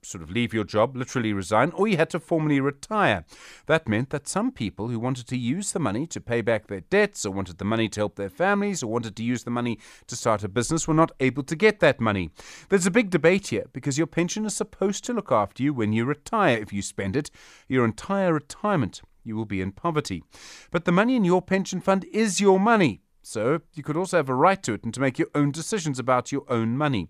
sort of leave your job, literally resign, or you had to formally retire. That meant that some people who wanted to use the money to pay back their debts, or wanted the money to help their families, or wanted to use the money to start a business were not able to get that money. There's a big debate here because your pension is supposed to look after you when you retire. If you spend it, your entire retirement you will be in poverty but the money in your pension fund is your money so you could also have a right to it and to make your own decisions about your own money